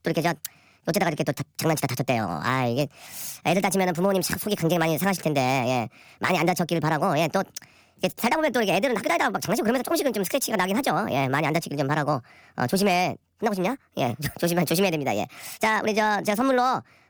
이렇게 저, 어쩌다가 이렇게 또 다, 장난치다 다쳤대요. 아, 이게, 애들 다치면은 부모님 속이 굉장히 많이 상하실 텐데, 예. 많이 안 다쳤기를 바라고, 예, 또, 이렇게 살다 보면 또 이렇게 애들은 학교 다니다가 막 장난치고 그러면서 조금씩은 좀 스크래치가 나긴 하죠. 예, 많이 안다치기를좀 바라고, 어, 조심해. 끝나고 싶냐? 예, 조심해, 조심해야 됩니다. 예. 자, 우리 저, 제가 선물로,